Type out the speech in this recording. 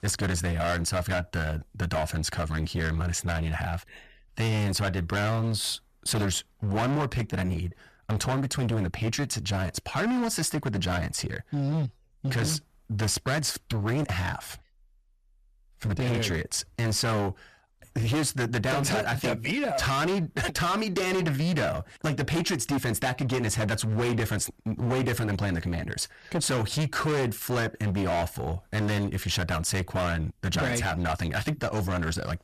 as good as they are, and so I've got the the Dolphins covering here minus nine and a half. Then so I did Browns. So there's one more pick that I need. I'm torn between doing the Patriots at Giants. Part of me wants to stick with the Giants here because mm-hmm. mm-hmm. the spread's three and a half for the Dude. Patriots, and so. Here's the, the downside. The, I think tony Tommy, Tommy Danny DeVito. Like the Patriots defense, that could get in his head. That's way different way different than playing the Commanders. Could so play. he could flip and be awful. And then if you shut down Saquon, the Giants right. have nothing. I think the over-under is at like